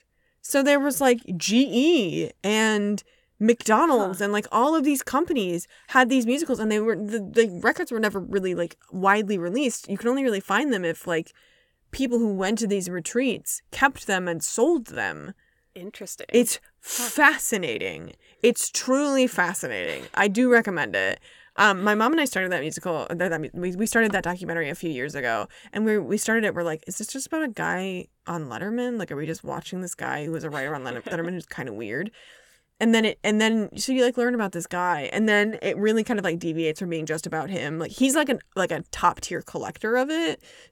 So there was like GE and McDonald's huh. and like all of these companies had these musicals and they were the, the records were never really like widely released. You can only really find them if like people who went to these retreats kept them and sold them. Interesting. It's huh. fascinating. It's truly fascinating. I do recommend it. Um, my mom and I started that musical. That, that, we, we started that documentary a few years ago. And we, we started it. We're like, is this just about a guy on Letterman? Like, are we just watching this guy who was a writer on Letterman who's kind of weird? And then it, and then so you like learn about this guy. And then it really kind of like deviates from being just about him. Like, he's like, an, like a top tier collector of it.